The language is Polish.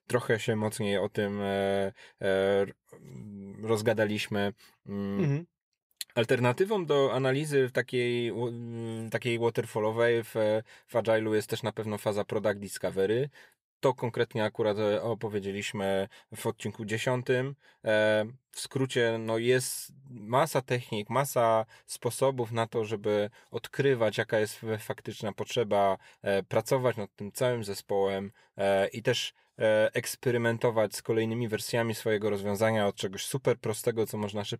trochę się mocniej o tym e, e, rozgadaliśmy. Mhm. Alternatywą do analizy takiej, takiej waterfallowej w, w Agile jest też na pewno faza Product Discovery. To konkretnie akurat opowiedzieliśmy w odcinku 10. W skrócie, no jest masa technik, masa sposobów na to, żeby odkrywać, jaka jest faktyczna potrzeba, pracować nad tym całym zespołem i też eksperymentować z kolejnymi wersjami swojego rozwiązania, od czegoś super prostego, co można